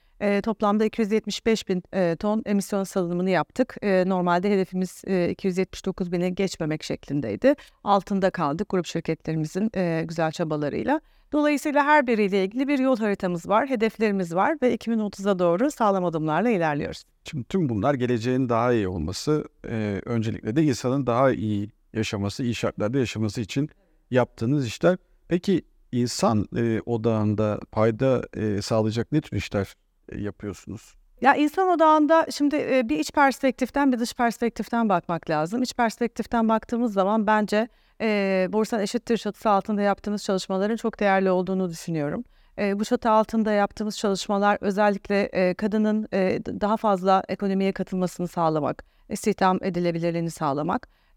Toplamda 275 bin ton emisyon salınımını yaptık. Normalde hedefimiz 279 bin'i geçmemek şeklindeydi. Altında kaldık grup şirketlerimizin güzel çabalarıyla. Dolayısıyla her biriyle ilgili bir yol haritamız var, hedeflerimiz var ve 2030'a doğru sağlam adımlarla ilerliyoruz. Şimdi tüm bunlar geleceğin daha iyi olması, öncelikle de insanın daha iyi yaşaması, iyi şartlarda yaşaması için yaptığınız işler. Peki insan e, odağında fayda e, sağlayacak ne tür işler e, yapıyorsunuz? Ya insan odağında şimdi e, bir iç perspektiften bir dış perspektiften bakmak lazım. İç perspektiften baktığımız zaman bence e, borsan eşittir çatısı altında yaptığımız çalışmaların çok değerli olduğunu düşünüyorum. E, bu çatı altında yaptığımız çalışmalar özellikle e, kadının e, daha fazla ekonomiye katılmasını sağlamak, istihdam edilebilirliğini sağlamak.